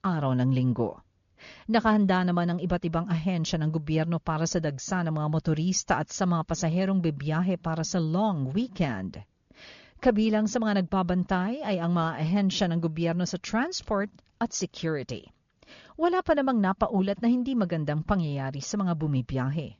araw ng linggo. Nakahanda naman ang iba't ibang ahensya ng gobyerno para sa dagsa ng mga motorista at sa mga pasaherong bibiyahe para sa long weekend. Kabilang sa mga nagbabantay ay ang mga ahensya ng gobyerno sa transport at security. Wala pa namang napaulat na hindi magandang pangyayari sa mga bumibiyahe.